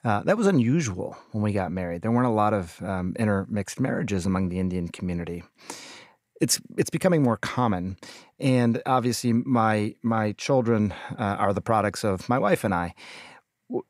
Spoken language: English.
Uh, that was unusual when we got married. There weren't a lot of um, intermixed marriages among the Indian community. It's it's becoming more common. And obviously, my, my children uh, are the products of my wife and I.